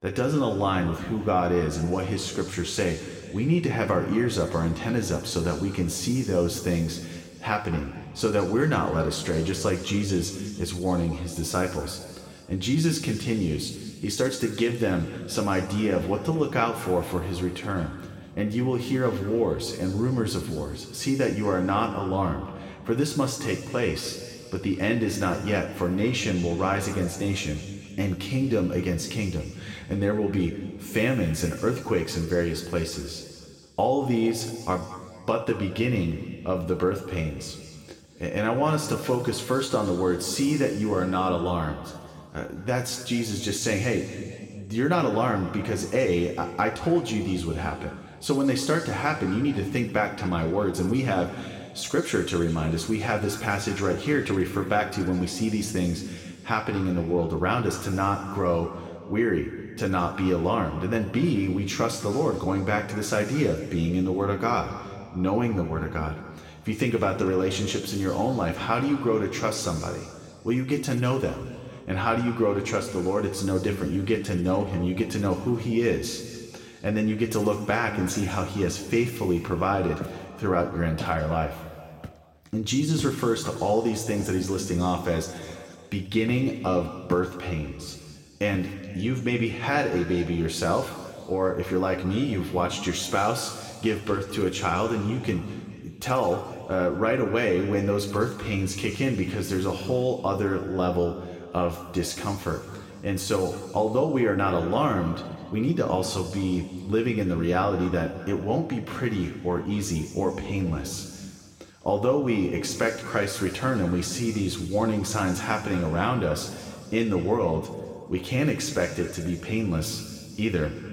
that doesn't align with who God is and what His scriptures say, we need to have our ears up, our antennas up, so that we can see those things happening, so that we're not led astray, just like Jesus is warning His disciples. And Jesus continues, he starts to give them some idea of what to look out for for his return. And you will hear of wars and rumors of wars. See that you are not alarmed, for this must take place, but the end is not yet. For nation will rise against nation and kingdom against kingdom. And there will be famines and earthquakes in various places. All these are but the beginning of the birth pains. And I want us to focus first on the words, see that you are not alarmed. Uh, that's Jesus just saying, Hey, you're not alarmed because A, I-, I told you these would happen. So when they start to happen, you need to think back to my words. And we have scripture to remind us. We have this passage right here to refer back to when we see these things happening in the world around us to not grow weary, to not be alarmed. And then B, we trust the Lord, going back to this idea of being in the Word of God, knowing the Word of God. If you think about the relationships in your own life, how do you grow to trust somebody? Well, you get to know them. And how do you grow to trust the Lord? It's no different. You get to know Him. You get to know who He is. And then you get to look back and see how He has faithfully provided throughout your entire life. And Jesus refers to all these things that He's listing off as beginning of birth pains. And you've maybe had a baby yourself, or if you're like me, you've watched your spouse give birth to a child, and you can. Tell uh, right away when those birth pains kick in because there's a whole other level of discomfort. And so, although we are not alarmed, we need to also be living in the reality that it won't be pretty or easy or painless. Although we expect Christ's return and we see these warning signs happening around us in the world, we can't expect it to be painless either.